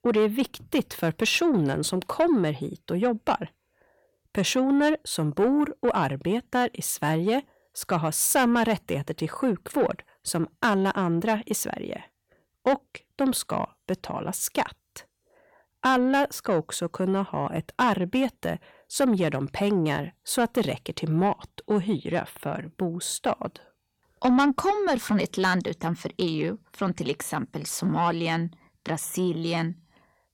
och det är viktigt för personen som kommer hit och jobbar. Personer som bor och arbetar i Sverige ska ha samma rättigheter till sjukvård som alla andra i Sverige. Och de ska betala skatt. Alla ska också kunna ha ett arbete som ger dem pengar så att det räcker till mat och hyra för bostad. Om man kommer från ett land utanför EU, från till exempel Somalien Brasilien,